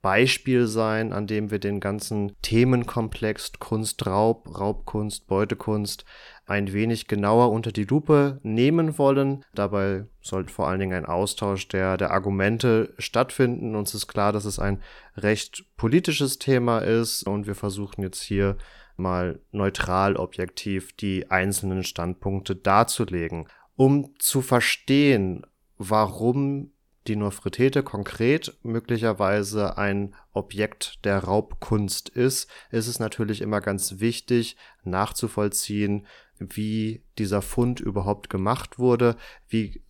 Beispiel sein, an dem wir den ganzen Themenkomplex Kunstraub, Raubkunst, Beutekunst ein wenig genauer unter die Lupe nehmen wollen. Dabei sollte vor allen Dingen ein Austausch der, der Argumente stattfinden. Uns ist klar, dass es ein recht politisches Thema ist und wir versuchen jetzt hier mal neutral objektiv die einzelnen Standpunkte darzulegen. Um zu verstehen, warum die Nophritete konkret möglicherweise ein Objekt der Raubkunst ist, ist es natürlich immer ganz wichtig nachzuvollziehen, wie dieser Fund überhaupt gemacht wurde, wie